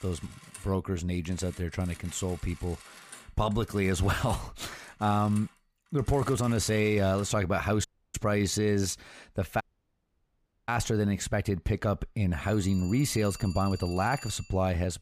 those brokers and agents out there trying to console people publicly as well um the report goes on to say, uh, let's talk about house prices. The faster than expected pickup in housing resales combined with the lack of supply has